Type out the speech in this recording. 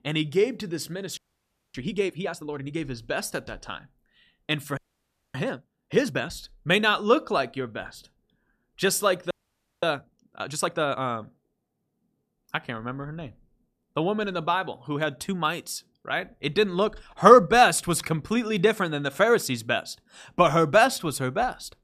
and he gave to this ministry. He gave. He asked the Lord, and he gave his best at that time. And for him, his best may not look like your best. Just like the, uh, just like the, uh, I can't remember her name, the woman in the Bible who had two mites right? It didn't look, her best was completely different than the Pharisees best, but her best was her best.